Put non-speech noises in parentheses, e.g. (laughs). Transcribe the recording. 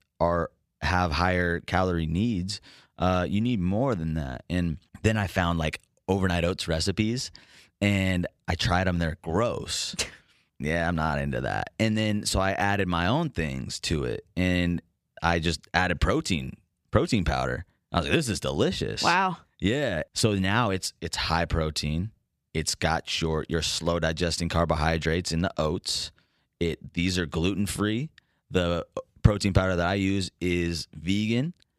are have higher calorie needs uh, you need more than that and then i found like overnight oats recipes and i tried them they're gross (laughs) yeah i'm not into that and then so i added my own things to it and i just added protein protein powder i was like this is delicious wow yeah so now it's it's high protein it's got your, your slow digesting carbohydrates in the oats it these are gluten free. The protein powder that I use is vegan.